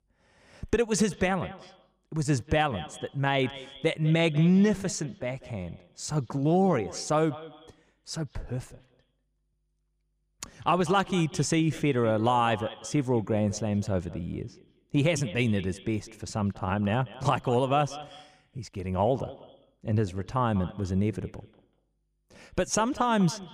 but it was his balance it was his balance that made that magnificent backhand so glorious so so perfect I was lucky to see Federer live at several Grand Slams over the years. He hasn't been at his best for some time now, like all of us, he's getting older and his retirement was inevitable. But sometimes